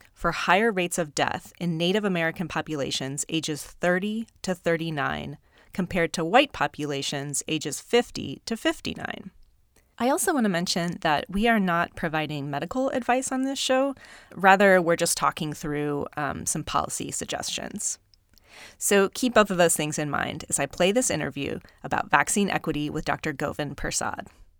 for higher rates of death in Native American populations ages 30 to 39 compared to white populations ages 50 to 59. I also want to mention that we are not providing medical advice on this show. Rather, we're just talking through um, some policy suggestions. So keep both of those things in mind as I play this interview about vaccine equity with Dr. Govan Persad.